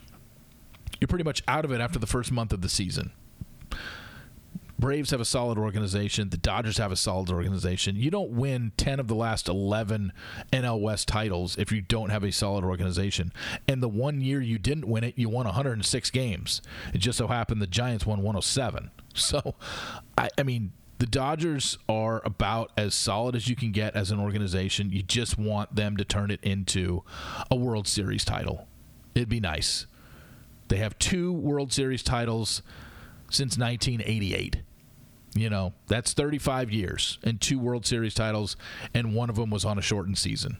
you're pretty much out of it after the first month of the season. Braves have a solid organization. The Dodgers have a solid organization. You don't win 10 of the last 11 NL West titles if you don't have a solid organization. And the one year you didn't win it, you won 106 games. It just so happened the Giants won 107. So, I, I mean. The Dodgers are about as solid as you can get as an organization. You just want them to turn it into a World Series title. It'd be nice. They have two World Series titles since 1988. You know, that's 35 years and two World Series titles, and one of them was on a shortened season.